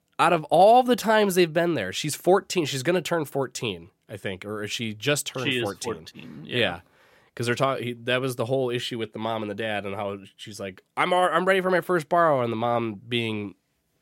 Out of all the times they've been there, she's fourteen. She's going to turn fourteen, I think, or she just turned she 14. Is fourteen. Yeah, because yeah. they're talking. That was the whole issue with the mom and the dad and how she's like, "I'm our, I'm ready for my first borrow." And the mom being,